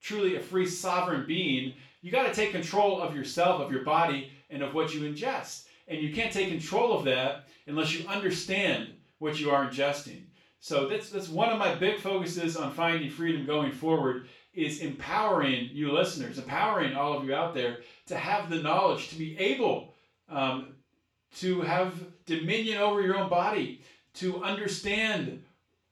truly a free, sovereign being, you got to take control of yourself, of your body, and of what you ingest. And you can't take control of that unless you understand what you are ingesting so that's, that's one of my big focuses on finding freedom going forward is empowering you listeners empowering all of you out there to have the knowledge to be able um, to have dominion over your own body to understand